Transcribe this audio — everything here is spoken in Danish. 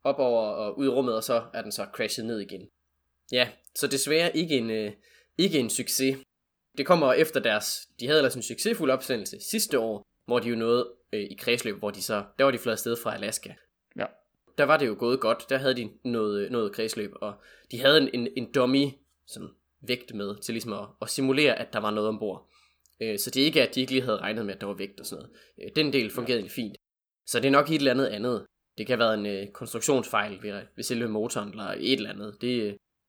op over og ud i rummet, og så er den så crashet ned igen. Ja, så desværre ikke en, ikke en succes. Det kommer efter deres, de havde ellers en succesfuld opsendelse sidste år, hvor de jo nåede øh, i kredsløb, hvor de så, der var de fløjet sted fra Alaska. Ja. Der var det jo gået godt, der havde de noget, kredsløb, og de havde en, en, en dummy, som Vægt med til ligesom at, at simulere At der var noget ombord Så det er ikke at de ikke lige havde regnet med at der var vægt og sådan noget Den del fungerede ja. fint Så det er nok et eller andet andet Det kan have været en ø, konstruktionsfejl ved, ved selve motoren Eller et eller andet det, ø,